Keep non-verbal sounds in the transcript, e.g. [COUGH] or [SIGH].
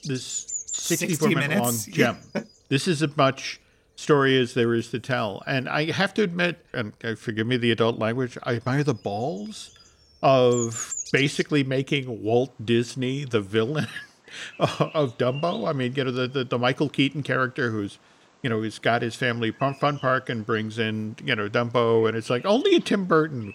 this 60 minutes long gem [LAUGHS] This is as much story as there is to tell. And I have to admit, and forgive me the adult language, I admire the balls of basically making Walt Disney the villain [LAUGHS] of Dumbo. I mean, you know, the, the, the Michael Keaton character who's, you know, he's got his family fun park and brings in, you know, Dumbo. And it's like only a Tim Burton